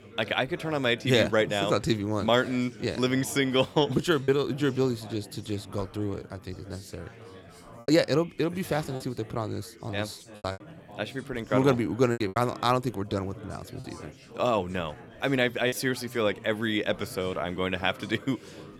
Like I could turn on my TV yeah, right it's now. On TV one, Martin, yeah. living single. but your ability, your ability to just to just go through it, I think, is necessary. Uh, yeah, it'll it'll be fascinating to see what they put on this on yeah. this site. That should be pretty incredible. We're gonna, be, we're gonna get. I don't, I don't think we're done with announcements either. Oh no! I mean, I, I seriously feel like every episode I'm going to have to do